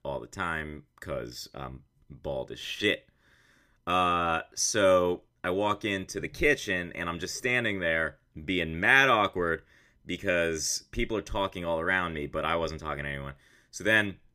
all the time because I'm bald as shit. Uh, so I walk into the kitchen and I'm just standing there being mad awkward. Because people are talking all around me, but I wasn't talking to anyone. So then,